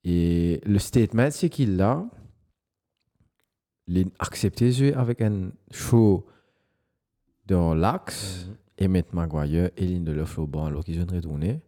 et le statement c'est qu'il a accepté avec un show dans l'axe et mettre Maguire et Lindelof au banc alors qu'ils ont retourné,